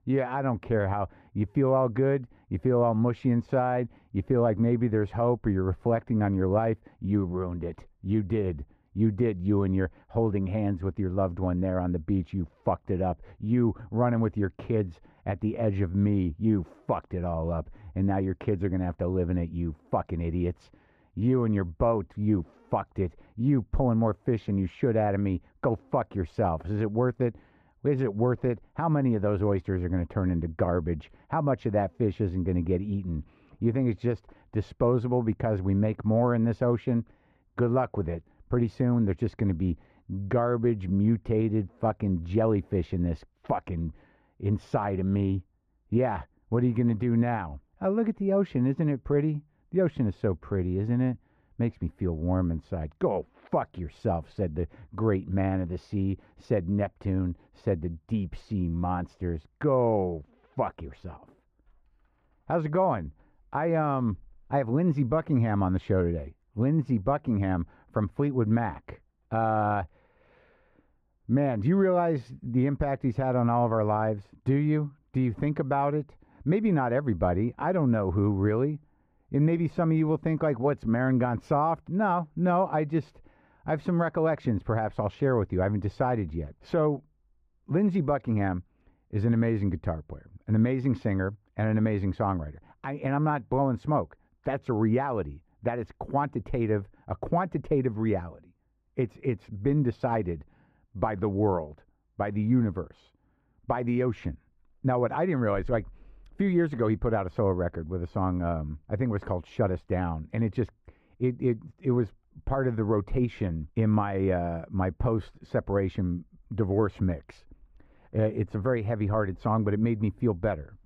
yeah, I don't care how you feel all good, you feel all mushy inside, you feel like maybe there's hope or you're reflecting on your life, you ruined it. You did. You did. You and your holding hands with your loved one there on the beach, you fucked it up. You running with your kids at the edge of me, you fucked it all up. And now your kids are going to have to live in it, you fucking idiots. You and your boat, you fucked it. You pulling more fish than you should out of me, go fuck yourself. Is it worth it? Is it worth it? How many of those oysters are going to turn into garbage? How much of that fish isn't going to get eaten? You think it's just disposable because we make more in this ocean? Good luck with it. Pretty soon, there's just going to be garbage, mutated fucking jellyfish in this fucking inside of me. Yeah. What are you going to do now? Oh, look at the ocean. Isn't it pretty? The ocean is so pretty, isn't it? makes me feel warm inside go fuck yourself said the great man of the sea said neptune said the deep sea monsters go fuck yourself. how's it going i um i have lindsay buckingham on the show today lindsay buckingham from fleetwood mac uh man do you realize the impact he's had on all of our lives do you do you think about it maybe not everybody i don't know who really. And maybe some of you will think, like, "What's Maringon soft?" No, no, I just I have some recollections, perhaps I'll share with you. I haven't decided yet. So Lindsey Buckingham is an amazing guitar player, an amazing singer and an amazing songwriter. I, and I'm not blowing smoke. That's a reality that is quantitative, a quantitative reality. it's It's been decided by the world, by the universe, by the ocean. Now, what I didn't realize, like, a few years ago, he put out a solo record with a song um, I think it was called "Shut Us Down," and it just it it it was part of the rotation in my uh, my post separation divorce mix. Uh, it's a very heavy hearted song, but it made me feel better.